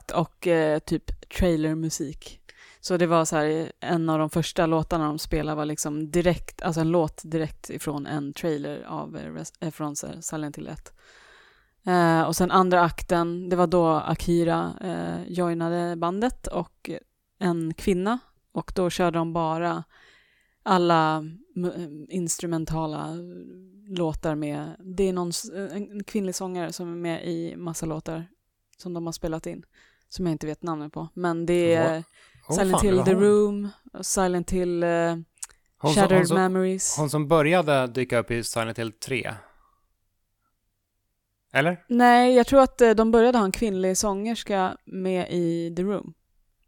Och typ trailermusik. Så det var så här, en av de första låtarna de spelade var liksom direkt, alltså en låt direkt ifrån en trailer av från Hill 1. Eh, och sen andra akten, det var då Akira eh, joinade bandet och en kvinna. Och då körde de bara alla m- instrumentala låtar med, det är någon, en, en kvinnlig sångare som är med i massa låtar som de har spelat in, som jag inte vet namnet på, men det är mm. Oh, Silent fan, Till The Room, Silent Till uh, Shattered hon sa, hon Memories. Som, hon som började dyka upp i Silent Till 3. Eller? Nej, jag tror att de började ha en kvinnlig sångerska med i The Room.